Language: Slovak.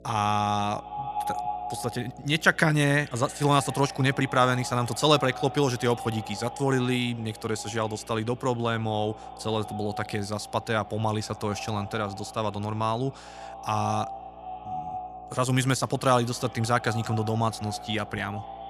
a t- v podstate nečakanie, a stihlo nás to trošku nepripravených, sa nám to celé preklopilo, že tie obchodíky zatvorili, niektoré sa žiaľ dostali do problémov, celé to bolo také zaspate a pomaly sa to ešte len teraz dostáva do normálu. A razu my sme sa potrebali dostať tým zákazníkom do domácnosti a priamo.